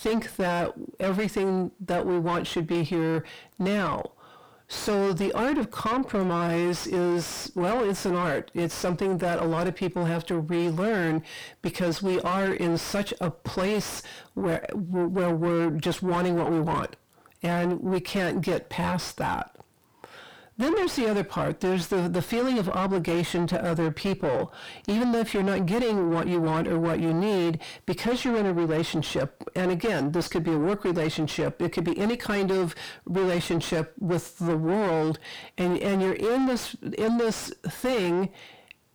think that everything that we want should be here now. So the art of compromise is, well, it's an art. It's something that a lot of people have to relearn because we are in such a place where, where we're just wanting what we want. And we can't get past that. Then there's the other part. There's the the feeling of obligation to other people. Even though if you're not getting what you want or what you need, because you're in a relationship, and again, this could be a work relationship, it could be any kind of relationship with the world, and, and you're in this in this thing